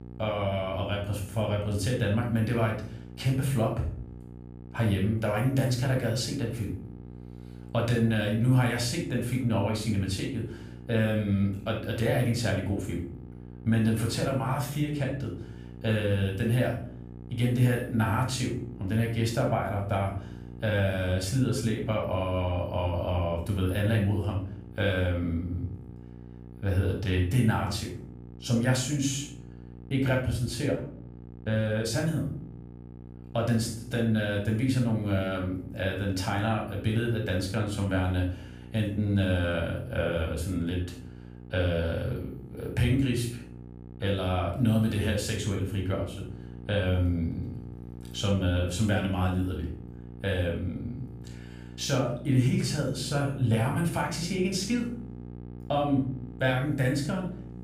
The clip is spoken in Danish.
og, og repr- for at repræsentere Danmark, men det var et kæmpe flop herhjemme. Der var ingen danskere, der gad at se den film. Og den, nu har jeg set den film over i Cinemateket, øh, og, og det er ikke en særlig god film. Men den fortæller meget firkantet øh, den her, igen det her narrativ, om den her gæstearbejder, der øh, slider slæber, og slæber, og, og du ved, alle er imod ham. Øh, hvad hedder det? Det narrativ, som jeg synes ikke repræsenterer øh, sandheden. Og den, den, den viser nogle, den tegner billedet af danskeren som værende enten øh, øh, sådan lidt øh, pengegrisk, eller noget med det her seksuelle frigørelse, øh, som, øh, som værende meget liderlig. Øh, så i det hele taget, så lærer man faktisk ikke en skid om hverken danskeren